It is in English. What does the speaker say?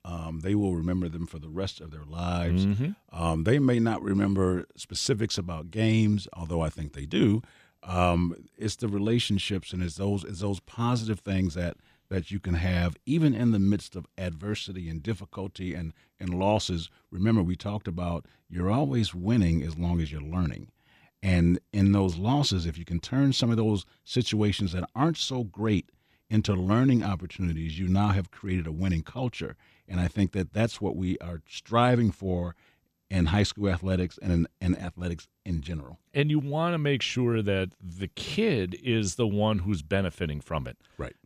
um, they will remember them for the rest of their lives. Mm-hmm. Um, they may not remember specifics about games, although I think they do. Um, it's the relationships and it's those, it's those positive things that, that you can have, even in the midst of adversity and difficulty and, and losses. Remember, we talked about you're always winning as long as you're learning. And in those losses, if you can turn some of those situations that aren't so great, into learning opportunities you now have created a winning culture and i think that that's what we are striving for in high school athletics and in, in athletics in general and you want to make sure that the kid is the one who's benefiting from it right